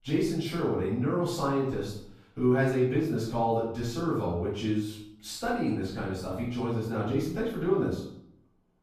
Jason Sherwood, a neuroscientist who has a business called DeServo, which is studying this kind of stuff. He joins us now. Jason, thanks for doing this.